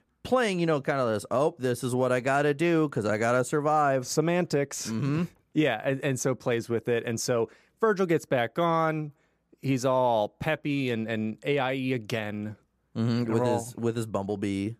playing, you know, kind of this. Oh, this is what I gotta do because I gotta survive. Semantics, mm-hmm. yeah, and, and so plays with it, and so Virgil gets back on. He's all peppy and, and AIE again. Mm-hmm. With all, his with his bumblebee,